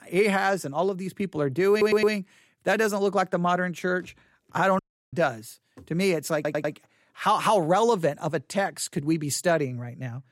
ahaz and all of these people are doing that doesn't look like the modern church i don't does to me it's like how, how relevant of a text could we be studying right now?